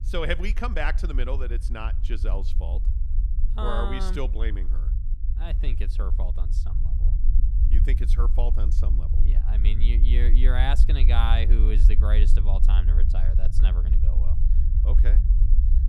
So, have we come back to the middle that it's not Giselle's fault? Or um, are we still blaming her? I think it's her fault on some level. You think it's her fault on some level? Yeah, I mean, you you you're asking a guy who is the greatest of all time to retire. That's never going to go well. Okay.